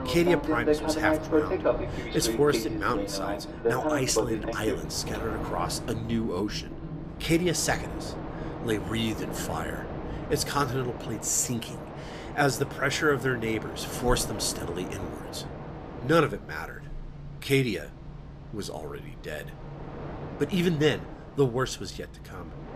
Cadia Primus was half drowned, its forested mountainsides, now isolated islands, scattered across a new ocean. Cadia Secundus lay wreathed in fire, its continental plates sinking, as the pressure of their neighbors forced them steadily inwards. None of it mattered. Cadia was already dead. But even then the worst was yet to come.